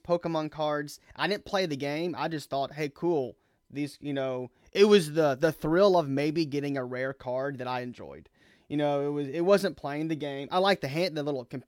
pokemon cards i didn't play the game i just thought hey cool these you know it was the the thrill of maybe getting a rare card that i enjoyed you know it was it wasn't playing the game i liked the hand the little